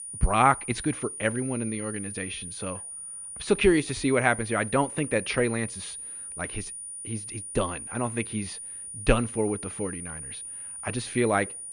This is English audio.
Brock. It's good for everyone in the organization. So I'm still curious to see what happens here. I don't think that Trey Lance is like his, he's, he's done. I don't think he's done for with the 49ers. I just feel like,